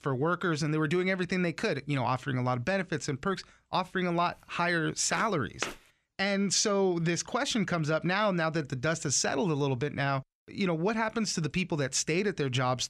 for workers and they were doing everything they could, you know, offering a lot of benefits and perks, offering a lot higher salaries. And so this question comes up now, now that the dust has settled a little bit now, you know, what happens to the people that stayed at their jobs